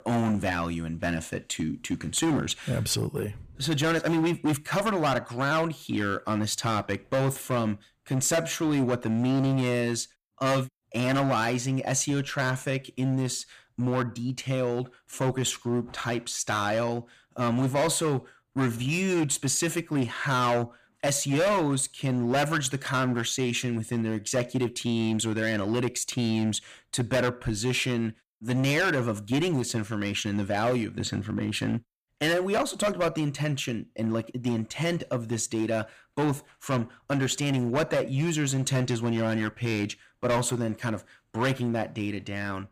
own value and benefit to to consumers absolutely so Jonas I mean've we've, we've covered a lot of ground here on this topic both from conceptually what the meaning is of analyzing SEO traffic in this, more detailed focus group type style. Um, we've also reviewed specifically how SEOs can leverage the conversation within their executive teams or their analytics teams to better position the narrative of getting this information and the value of this information. And then we also talked about the intention and like the intent of this data, both from understanding what that user's intent is when you're on your page, but also then kind of breaking that data down.